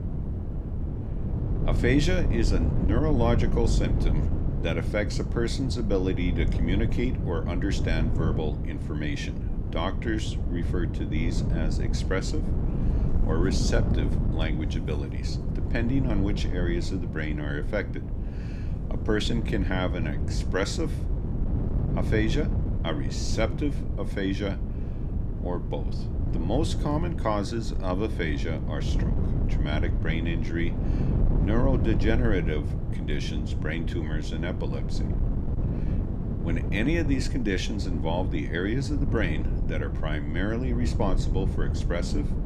Aphasia is a neurological symptom that affects a person's ability to communicate or understand verbal information. Doctors refer to these as expressive or receptive language abilities, depending on which areas of the brain are affected. A person can have an expressive aphasia, a receptive aphasia, or both. The most common causes of aphasia are stroke, traumatic brain injury, neurodegenerative conditions, brain tumors, and epilepsy. When any of these conditions involve the areas of the brain that are primarily responsible for expressive